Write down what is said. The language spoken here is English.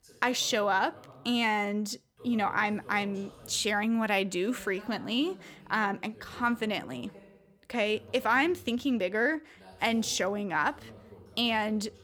I show up, and you know, I'm I'm sharing what I do frequently um, and confidently. Okay, if I'm thinking bigger and showing up and